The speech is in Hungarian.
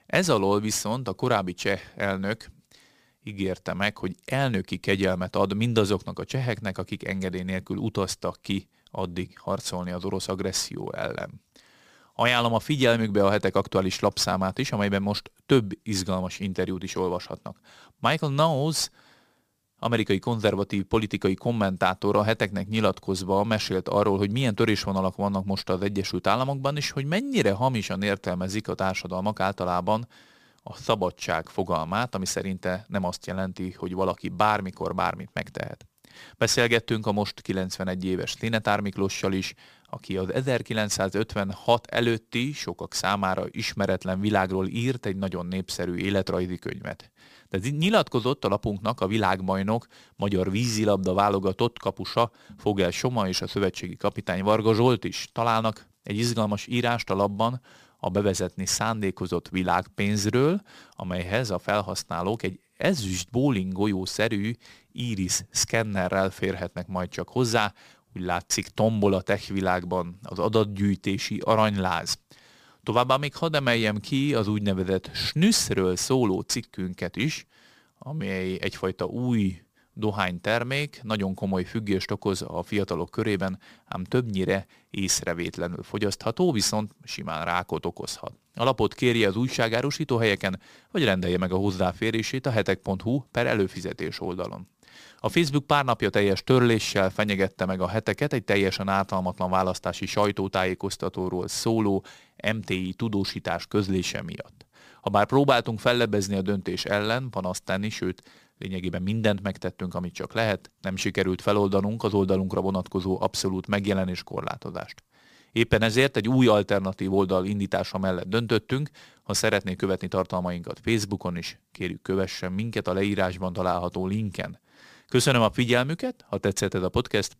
ez alól viszont a korábbi cseh elnök ígérte meg, hogy elnöki kegyelmet ad mindazoknak a cseheknek, akik engedély nélkül utaztak ki addig harcolni az orosz agresszió ellen. Ajánlom a figyelmükbe a hetek aktuális lapszámát is, amelyben most több izgalmas interjút is olvashatnak. Michael Knows Amerikai konzervatív politikai kommentátor a heteknek nyilatkozva mesélt arról, hogy milyen törésvonalak vannak most az Egyesült Államokban, és hogy mennyire hamisan értelmezik a társadalmak általában a szabadság fogalmát, ami szerinte nem azt jelenti, hogy valaki bármikor bármit megtehet. Beszélgettünk a most 91 éves Lénetár Miklossal is, aki az 1956 előtti sokak számára ismeretlen világról írt egy nagyon népszerű életrajzi könyvet. De nyilatkozott a lapunknak a világbajnok magyar vízilabda válogatott kapusa, Fogel Soma és a szövetségi kapitány Varga Zsolt is. Találnak egy izgalmas írást a lapban a bevezetni szándékozott világpénzről, amelyhez a felhasználók egy ezüst bowling golyószerű íris szkennerrel férhetnek majd csak hozzá, úgy látszik tombol a techvilágban az adatgyűjtési aranyláz. Továbbá még hadd emeljem ki az úgynevezett snüszről szóló cikkünket is, amely egyfajta új dohány termék nagyon komoly függést okoz a fiatalok körében, ám többnyire észrevétlenül fogyasztható, viszont simán rákot okozhat. A lapot kérje az újságárusítóhelyeken, helyeken, vagy rendelje meg a hozzáférését a hetek.hu per előfizetés oldalon. A Facebook pár napja teljes törléssel fenyegette meg a heteket egy teljesen általmatlan választási sajtótájékoztatóról szóló MTI tudósítás közlése miatt. Ha bár próbáltunk fellebezni a döntés ellen, panaszt tenni, sőt, lényegében mindent megtettünk, amit csak lehet, nem sikerült feloldanunk az oldalunkra vonatkozó abszolút megjelenés korlátozást. Éppen ezért egy új alternatív oldal indítása mellett döntöttünk, ha szeretné követni tartalmainkat Facebookon is, kérjük kövessen minket a leírásban található linken. Köszönöm a figyelmüket, ha tetszett ez a podcast.